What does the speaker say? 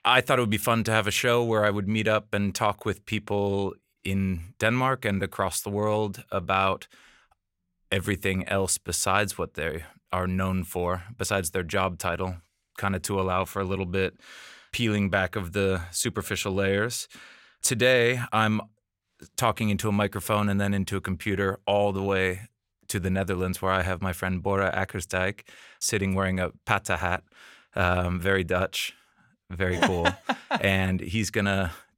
I thought it would be fun to have a show where I would meet up and talk with people in Denmark and across the world about everything else besides what they are known for, besides their job title, kind of to allow for a little bit. Peeling back of the superficial layers, today I'm talking into a microphone and then into a computer all the way to the Netherlands, where I have my friend Bora Akersdijk sitting, wearing a pata hat, um, very Dutch, very cool, and he's gonna